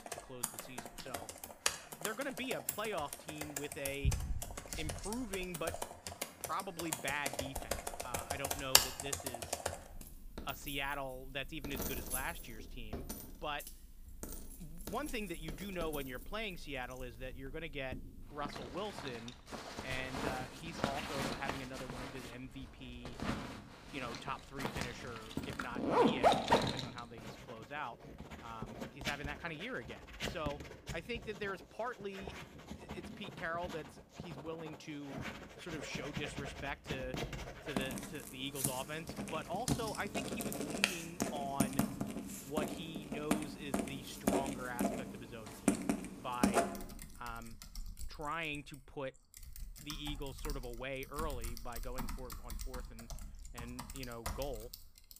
to close the season. So uh, they're going to be a playoff team with a improving but probably bad defense. Uh, I don't know that this is a Seattle that's even as good as last year's team, but. One thing that you do know when you're playing Seattle is that you're going to get Russell Wilson, and uh, he's also having another one of his MVP, you know, top three finisher, if not the MVP, depending on how things close out. Um, he's having that kind of year again. So I think that there's partly it's Pete Carroll that he's willing to sort of show disrespect to to the to the Eagles' offense, but also I think he was leaning on. What he knows is the stronger aspect of his own team by um, trying to put the Eagles sort of away early by going for on fourth and and you know goal